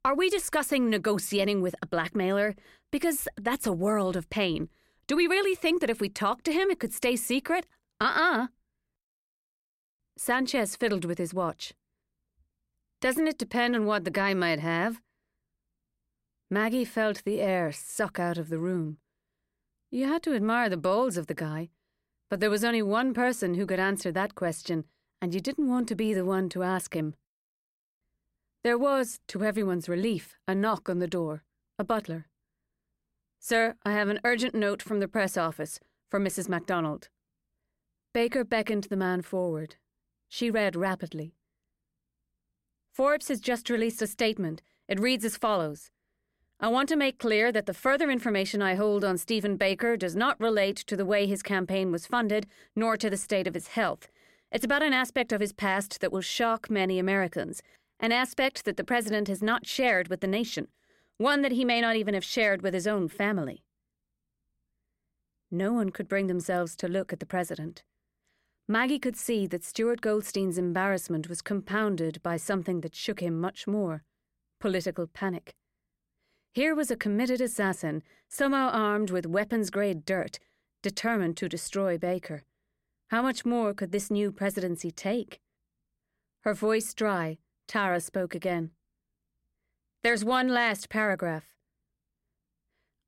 Are we discussing negotiating with a blackmailer? Because that's a world of pain. Do we really think that if we talk to him, it could stay secret? Uh uh-uh. uh. Sanchez fiddled with his watch. Doesn't it depend on what the guy might have? Maggie felt the air suck out of the room. You had to admire the bowls of the guy, but there was only one person who could answer that question, and you didn't want to be the one to ask him. There was, to everyone's relief, a knock on the door a butler. Sir, I have an urgent note from the press office for Mrs. MacDonald. Baker beckoned the man forward. She read rapidly Forbes has just released a statement. It reads as follows. I want to make clear that the further information I hold on Stephen Baker does not relate to the way his campaign was funded, nor to the state of his health. It's about an aspect of his past that will shock many Americans, an aspect that the president has not shared with the nation, one that he may not even have shared with his own family. No one could bring themselves to look at the president. Maggie could see that Stuart Goldstein's embarrassment was compounded by something that shook him much more political panic. Here was a committed assassin, somehow armed with weapons grade dirt, determined to destroy Baker. How much more could this new presidency take? Her voice dry, Tara spoke again. There's one last paragraph.